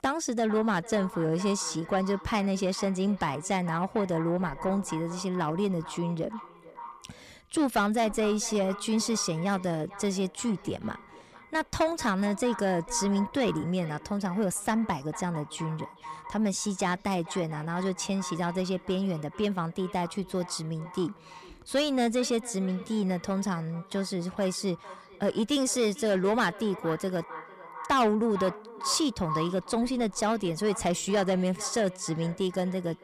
当时的罗马政府有一些习惯，就派那些身经百战，然后获得罗马攻击的这些老练的军人，驻防在这一些军事险要的这些据点嘛。那通常呢，这个殖民队里面呢、啊，通常会有三百个这样的军人，他们惜家代眷啊，然后就迁徙到这些边远的边防地带去做殖民地。所以呢，这些殖民地呢，通常就是会是，呃，一定是这个罗马帝国这个道路的系统的一个中心的焦点，所以才需要在那边设殖民地跟这个